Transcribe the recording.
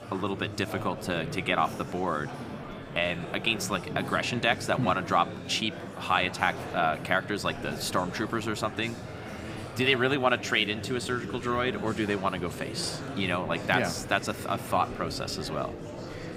a little bit difficult to to get off the board, and against like aggression decks that mm-hmm. want to drop cheap high attack uh, characters like the stormtroopers or something, do they really want to trade into a surgical droid or do they want to go face? You know, like that's yeah. that's a, th- a thought process as well.